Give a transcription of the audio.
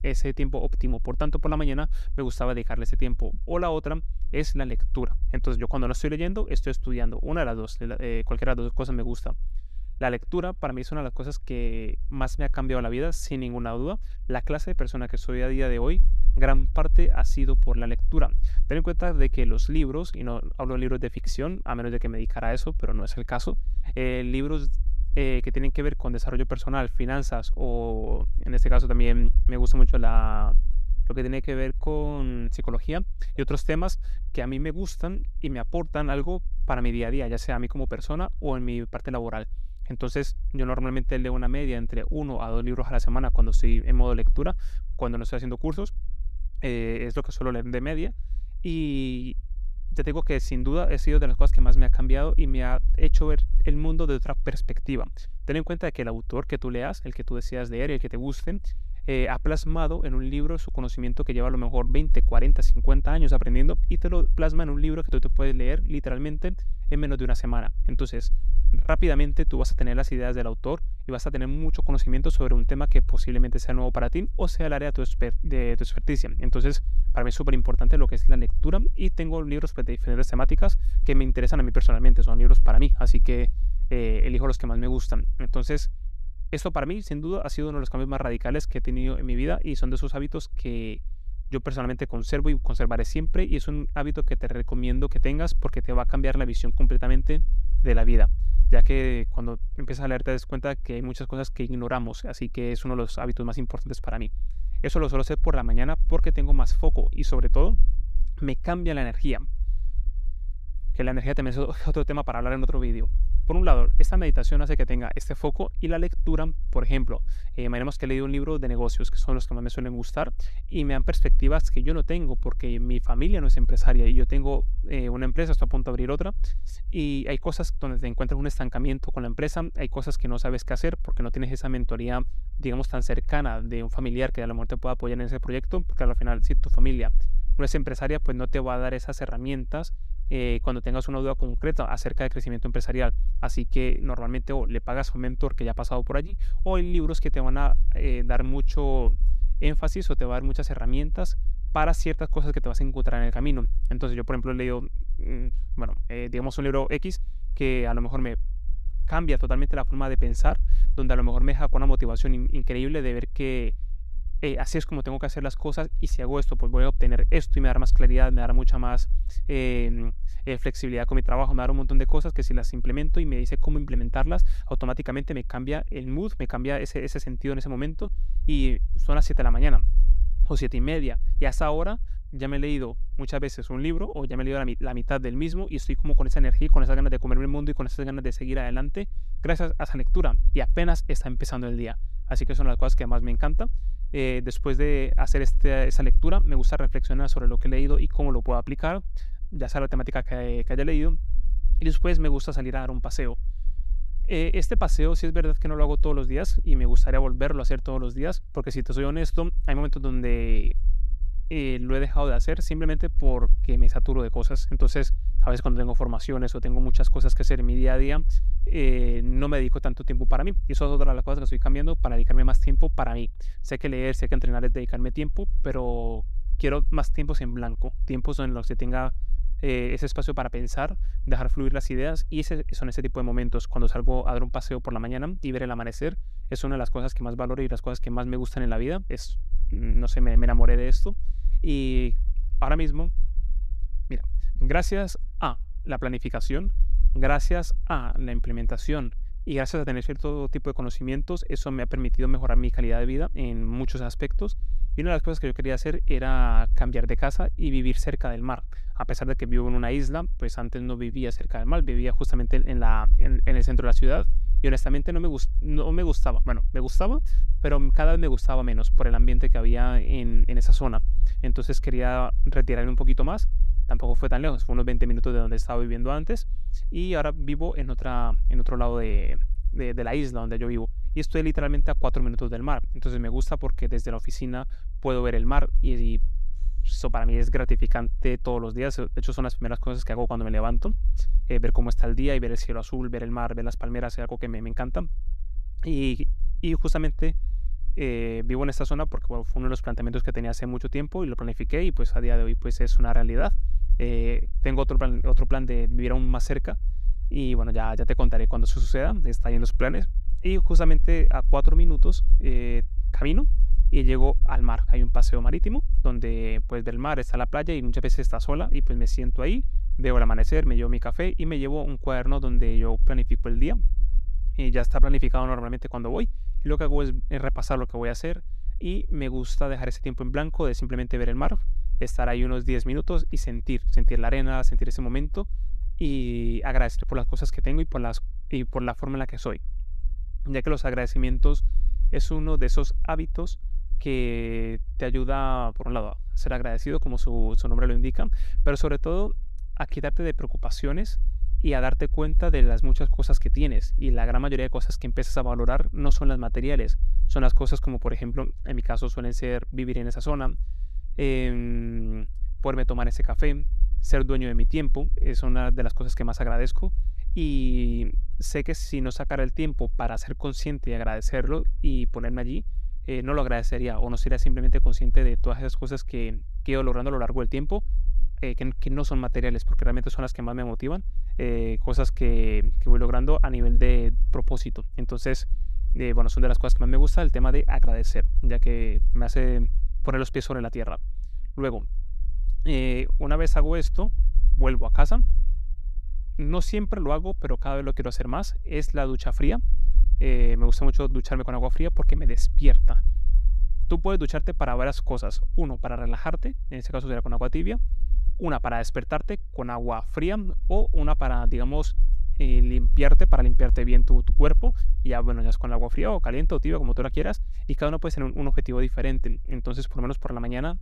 ese tiempo óptimo. Por tanto, por la mañana me gustaba dedicarle ese tiempo. O la otra es la lectura. Entonces, yo cuando no estoy leyendo, estoy estudiando. Una de las dos, eh, cualquiera de las dos cosas me gusta. La lectura para mí es una de las cosas que más me ha cambiado la vida, sin ninguna duda. La clase de persona que soy a día de hoy gran parte ha sido por la lectura ten en cuenta de que los libros y no hablo de libros de ficción a menos de que me dedicara a eso pero no es el caso eh, libros eh, que tienen que ver con desarrollo personal finanzas o en este caso también me gusta mucho la lo que tiene que ver con psicología y otros temas que a mí me gustan y me aportan algo para mi día a día ya sea a mí como persona o en mi parte laboral entonces yo normalmente leo una media entre uno a dos libros a la semana cuando estoy en modo lectura cuando no estoy haciendo cursos eh, es lo que suelo leer de media. Y te digo que sin duda ha sido de las cosas que más me ha cambiado y me ha hecho ver el mundo de otra perspectiva. Ten en cuenta que el autor que tú leas, el que tú deseas leer y el que te guste, eh, ha plasmado en un libro su conocimiento que lleva a lo mejor 20, 40, 50 años aprendiendo y te lo plasma en un libro que tú te puedes leer literalmente en menos de una semana. Entonces... Rápidamente tú vas a tener las ideas del autor y vas a tener mucho conocimiento sobre un tema que posiblemente sea nuevo para ti o sea el área de tu, expert- de tu experticia. Entonces, para mí es súper importante lo que es la lectura y tengo libros de diferentes temáticas que me interesan a mí personalmente. Son libros para mí, así que eh, elijo los que más me gustan. Entonces, esto para mí, sin duda, ha sido uno de los cambios más radicales que he tenido en mi vida y son de esos hábitos que yo personalmente conservo y conservaré siempre y es un hábito que te recomiendo que tengas porque te va a cambiar la visión completamente de la vida. Ya que cuando empiezas a leer, te das cuenta que hay muchas cosas que ignoramos, así que es uno de los hábitos más importantes para mí. Eso lo solo sé por la mañana porque tengo más foco y, sobre todo, me cambia la energía. Que la energía también es otro tema para hablar en otro vídeo. Por un lado, esta meditación hace que tenga este foco y la lectura, por ejemplo, eh, imaginemos que he leído un libro de negocios, que son los que más me suelen gustar, y me dan perspectivas que yo no tengo porque mi familia no es empresaria y yo tengo eh, una empresa, estoy a punto de abrir otra, y hay cosas donde te encuentras un estancamiento con la empresa, hay cosas que no sabes qué hacer porque no tienes esa mentoría, digamos, tan cercana de un familiar que a lo mejor te pueda apoyar en ese proyecto, porque al final, si tu familia no es empresaria, pues no te va a dar esas herramientas. Eh, cuando tengas una duda concreta acerca de crecimiento empresarial. Así que normalmente o oh, le pagas a un mentor que ya ha pasado por allí, o hay libros que te van a eh, dar mucho énfasis o te van a dar muchas herramientas para ciertas cosas que te vas a encontrar en el camino. Entonces yo, por ejemplo, he leído, mmm, bueno, eh, digamos un libro X, que a lo mejor me cambia totalmente la forma de pensar, donde a lo mejor me deja con una motivación in- increíble de ver que... Eh, así es como tengo que hacer las cosas y si hago esto, pues voy a obtener esto y me dará más claridad, me dará mucha más eh, eh, flexibilidad con mi trabajo, me dará un montón de cosas que si las implemento y me dice cómo implementarlas, automáticamente me cambia el mood, me cambia ese, ese sentido en ese momento y son las 7 de la mañana o siete y media y hasta ahora ya me he leído muchas veces un libro o ya me he leído la, la mitad del mismo y estoy como con esa energía, con esas ganas de comerme el mundo y con esas ganas de seguir adelante gracias a esa lectura y apenas está empezando el día, así que son las cosas que más me encanta. Eh, después de hacer este, esa lectura, me gusta reflexionar sobre lo que he leído y cómo lo puedo aplicar, ya sea la temática que, que haya leído. Y después me gusta salir a dar un paseo. Eh, este paseo, si es verdad que no lo hago todos los días y me gustaría volverlo a hacer todos los días, porque si te soy honesto, hay momentos donde... Eh, lo he dejado de hacer simplemente porque me saturo de cosas. Entonces, a veces cuando tengo formaciones o tengo muchas cosas que hacer en mi día a día, eh, no me dedico tanto tiempo para mí. Y eso es otra de las cosas que estoy cambiando para dedicarme más tiempo para mí. Sé que leer, sé que entrenar es dedicarme tiempo, pero quiero más tiempos en blanco. Tiempos en los que tenga eh, ese espacio para pensar, dejar fluir las ideas. Y ese, son ese tipo de momentos. Cuando salgo a dar un paseo por la mañana y ver el amanecer, es una de las cosas que más valoro y las cosas que más me gustan en la vida. Es. No sé, me enamoré de esto. Y ahora mismo, mira, gracias a la planificación, gracias a la implementación y gracias a tener cierto tipo de conocimientos, eso me ha permitido mejorar mi calidad de vida en muchos aspectos. Y una de las cosas que yo quería hacer era cambiar de casa y vivir cerca del mar. A pesar de que vivo en una isla, pues antes no vivía cerca del mar, vivía justamente en la en, en el centro de la ciudad. Y honestamente no me, gust, no me gustaba, bueno, me gustaba. Pero cada vez me gustaba menos por el ambiente que había en, en esa zona. Entonces quería retirarme un poquito más. Tampoco fue tan lejos. Fue unos 20 minutos de donde estaba viviendo antes. Y ahora vivo en, otra, en otro lado de, de, de la isla donde yo vivo. Y estoy literalmente a cuatro minutos del mar. Entonces me gusta porque desde la oficina puedo ver el mar. Y, y eso para mí es gratificante todos los días. De hecho, son las primeras cosas que hago cuando me levanto: eh, ver cómo está el día y ver el cielo azul, ver el mar, ver las palmeras. Es algo que me, me encanta. Y, y justamente. Eh, vivo en esta zona porque bueno, fue uno de los planteamientos que tenía hace mucho tiempo y lo planifiqué y pues a día de hoy pues es una realidad eh, tengo otro plan, otro plan de vivir aún más cerca y bueno ya, ya te contaré cuando eso suceda está ahí en los planes y justamente a cuatro minutos eh, camino y llego al mar hay un paseo marítimo donde pues del mar está la playa y muchas veces está sola y pues me siento ahí veo el amanecer me llevo mi café y me llevo un cuaderno donde yo planifico el día y ya está planificado normalmente cuando voy y lo que hago es repasar lo que voy a hacer y me gusta dejar ese tiempo en blanco de simplemente ver el mar estar ahí unos 10 minutos y sentir sentir la arena sentir ese momento y agradecer por las cosas que tengo y por las y por la forma en la que soy ya que los agradecimientos es uno de esos hábitos que te ayuda por un lado a ser agradecido como su su nombre lo indica pero sobre todo a quitarte de preocupaciones y a darte cuenta de las muchas cosas que tienes, y la gran mayoría de cosas que empiezas a valorar no son las materiales, son las cosas como por ejemplo, en mi caso suelen ser vivir en esa zona, eh, poderme tomar ese café, ser dueño de mi tiempo, es una de las cosas que más agradezco, y sé que si no sacara el tiempo para ser consciente y agradecerlo, y ponerme allí, eh, no lo agradecería, o no sería simplemente consciente de todas esas cosas que quedo logrando a lo largo del tiempo, eh, que, que no son materiales, porque realmente son las que más me motivan, eh, cosas que, que voy logrando a nivel de propósito. Entonces, eh, bueno, son de las cosas que más me gusta el tema de agradecer, ya que me hace poner los pies sobre la tierra. Luego, eh, una vez hago esto, vuelvo a casa. No siempre lo hago, pero cada vez lo quiero hacer más. Es la ducha fría. Eh, me gusta mucho ducharme con agua fría porque me despierta. Tú puedes ducharte para varias cosas. Uno, para relajarte. En ese caso, será con agua tibia. Una para despertarte con agua fría o una para, digamos, eh, limpiarte, para limpiarte bien tu, tu cuerpo. Y ya, bueno, ya es con el agua fría o caliente o tibia, como tú la quieras. Y cada uno puede tener un, un objetivo diferente. Entonces, por lo menos por la mañana,